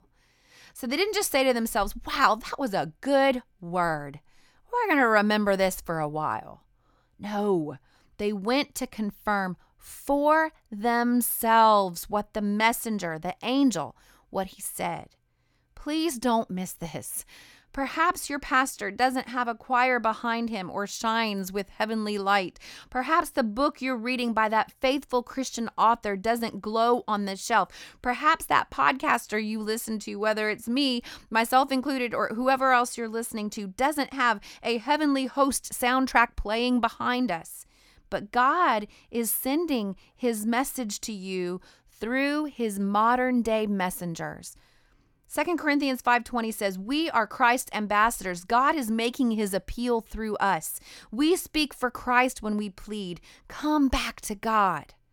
So they didn't just say to themselves, wow, that was a good word. We're going to remember this for a while. No, they went to confirm for themselves what the messenger, the angel, what he said. Please don't miss this. Perhaps your pastor doesn't have a choir behind him or shines with heavenly light. Perhaps the book you're reading by that faithful Christian author doesn't glow on the shelf. Perhaps that podcaster you listen to, whether it's me, myself included, or whoever else you're listening to, doesn't have a heavenly host soundtrack playing behind us. But God is sending his message to you through his modern day messengers. 2 Corinthians 5:20 says we are Christ's ambassadors. God is making his appeal through us. We speak for Christ when we plead, "Come back to God."